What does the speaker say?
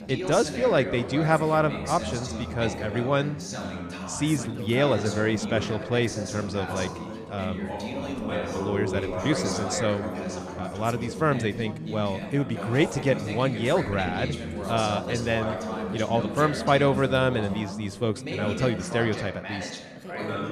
it does feel like they do have a lot of options because everyone Sees Yale as a very special place in terms of like um, you know the lawyers that it produces, and so uh, a lot of these firms they think well it would be great to get one Yale grad, uh, and then you know all the firms fight over them, and then these these folks, and I will tell you the stereotype at least